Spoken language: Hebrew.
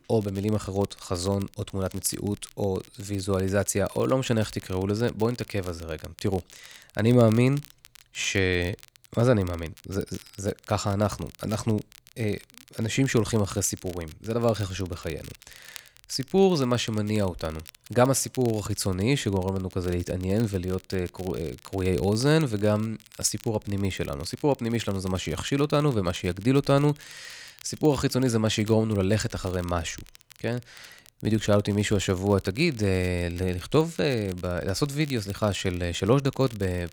או במילים אחרות חזון או תמונת מציאות או ויזואליזציה או לא משנה איך תקראו לזה, בואו נתעכב על זה רגע, תראו, אני מאמין ש... מה זה אני מאמין? זה, זה, זה ככה אנחנו. אנחנו אה, אנשים שהולכים אחרי סיפורים. זה הדבר הכי חשוב בחיינו. סיפור זה מה שמניע אותנו. גם הסיפור החיצוני שגורם לנו כזה להתעניין ולהיות אה, קרויי אה, אוזן, וגם הסיפור הפנימי שלנו. הסיפור הפנימי שלנו זה מה שיכשיל אותנו ומה שיגדיל אותנו. הסיפור החיצוני זה מה שיגרום ללכת אחרי משהו, כן? בדיוק שאל אותי מישהו השבוע, תגיד, ל- לכתוב, ב- לעשות וידאו, סליחה, של שלוש דקות